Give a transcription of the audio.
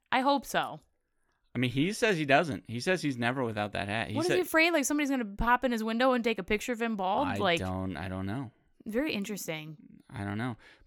I hope so. I mean, he says he doesn't. He says he's never without that hat. He what said, is he afraid? Like somebody's going to pop in his window and take a picture of him bald? I like don't, I don't know. Very interesting. I don't know,